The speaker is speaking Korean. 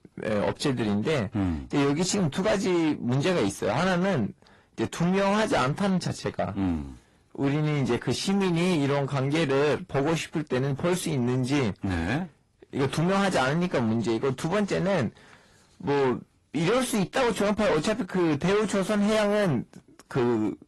업체들인데 음. 이제 여기 지금 두 가지 문제가 있어요. 하나는 이제 두명하지 않다는 자체가. 음. 우리는 이제 그 시민이 이런 관계를 보고 싶을 때는 볼수 있는지 네. 이거 두명하지 않으니까 문제 이거 두 번째는 뭐 이럴 수 있다고 전파요 어차피 그 대우 조선 해양은